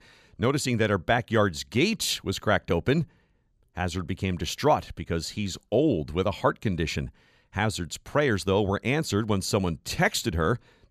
Noticing that her backyard's gate was cracked open, Hazard became distraught because he's old with a heart condition. Hazard's prayers, though, were answered when someone texted her